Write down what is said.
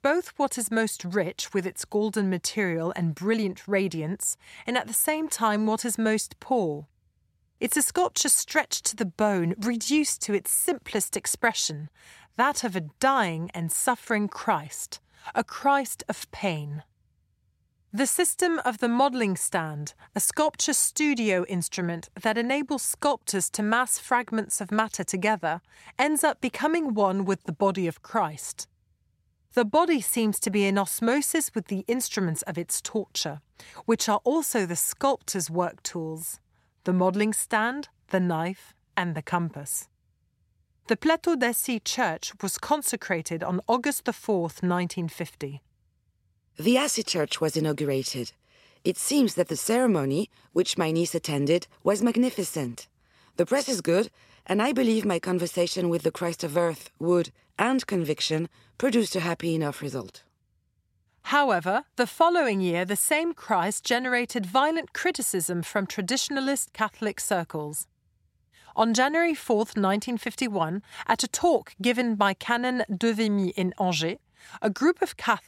both what is most rich with its golden material and brilliant radiance and at the same time what is most poor it's a sculpture stretched to the bone reduced to its simplest expression that of a dying and suffering christ a christ of pain the system of the modelling stand, a sculpture studio instrument that enables sculptors to mass fragments of matter together, ends up becoming one with the body of Christ. The body seems to be in osmosis with the instruments of its torture, which are also the sculptor's work tools the modelling stand, the knife, and the compass. The Plateau de Si church was consecrated on August 4, 1950. The Assy Church was inaugurated. It seems that the ceremony, which my niece attended, was magnificent. The press is good, and I believe my conversation with the Christ of Earth would, and conviction, produced a happy enough result. However, the following year the same Christ generated violent criticism from traditionalist Catholic circles. On january fourth, nineteen fifty-one, at a talk given by Canon De Vimy in Angers, a group of